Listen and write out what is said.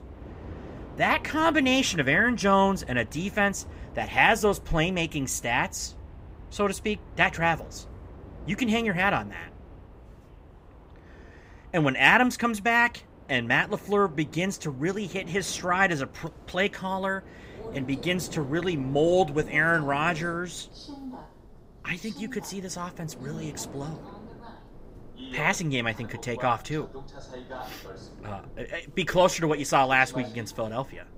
That combination of Aaron Jones and a defense that has those playmaking stats, so to speak, that travels. You can hang your hat on that. And when Adams comes back and Matt LaFleur begins to really hit his stride as a pr- play caller and begins to really mold with Aaron Rodgers i think you could see this offense really explode passing game i think could take off too uh, be closer to what you saw last week against philadelphia